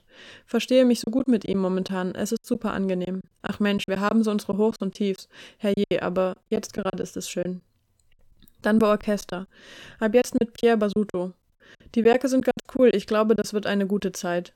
Verstehe mich so gut mit ihm momentan, es ist super angenehm. Ach Mensch, wir haben so unsere Hochs und Tiefs. Herrje, je, aber jetzt gerade ist es schön. Dann bei Orchester. Ab jetzt mit Pierre Basuto. Die Werke sind ganz cool. Ich glaube, das wird eine gute Zeit.